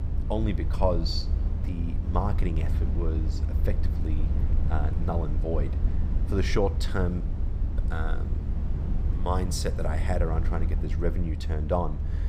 only because the marketing effort was effectively uh, null and void. For the short term, um, mindset that i had around trying to get this revenue turned on